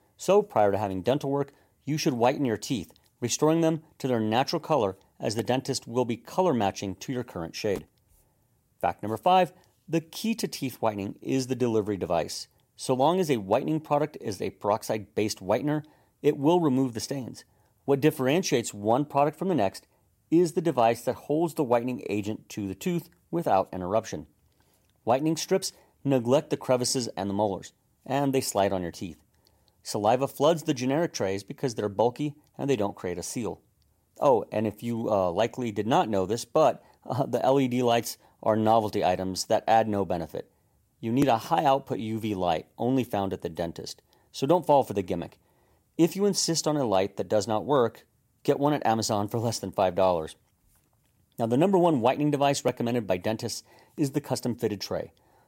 So, prior to having dental work, you should whiten your teeth, restoring them to their natural color. As the dentist will be color matching to your current shade. Fact number five the key to teeth whitening is the delivery device. So long as a whitening product is a peroxide based whitener, it will remove the stains. What differentiates one product from the next is the device that holds the whitening agent to the tooth without interruption. Whitening strips neglect the crevices and the molars, and they slide on your teeth. Saliva floods the generic trays because they're bulky and they don't create a seal. Oh, and if you uh, likely did not know this, but uh, the LED lights are novelty items that add no benefit. You need a high output UV light only found at the dentist, so don't fall for the gimmick. If you insist on a light that does not work, get one at Amazon for less than $5. Now, the number one whitening device recommended by dentists is the custom fitted tray.